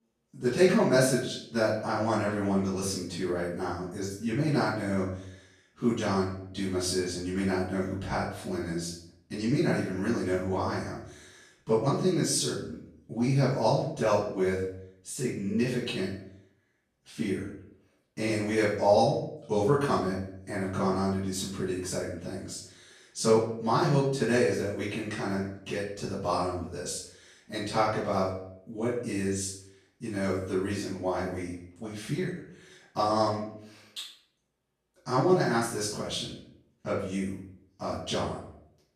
the take-home message that i want everyone to listen to right now is you may not know who john dumas is and you may not know who pat flynn is and you may not even really know who I am. But one thing is certain. We have all dealt with significant fear. And we have all overcome it and have gone on to do some pretty exciting things. So my hope today is that we can kind of get to the bottom of this and talk about what is, you know, the reason why we, we fear. Um, I want to ask this question of you, uh, John.